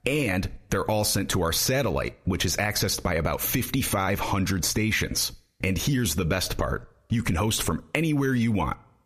and they're all sent to our satellite, which is accessed by about 5,500 stations. And here's the best part you can host from anywhere you want